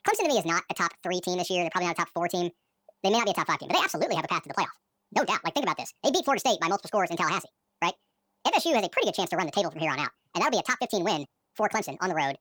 Clemson to me is not a top three team this year. They're probably not a top four team. They may not be a top five team, but they absolutely have a path to the playoff. No doubt. Like, think about this. They beat Florida State by multiple scores in Tallahassee, right? FSU has a pretty good chance to run the table from here on out. And that'll be a top 15 win for clemson on the road